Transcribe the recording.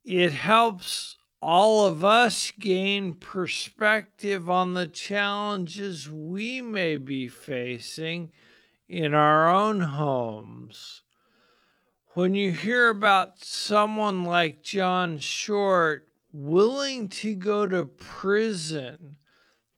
it helps all of us gain perspective on the challenges we may be facing in our own homes. When you hear about someone like John Short willing to go to prison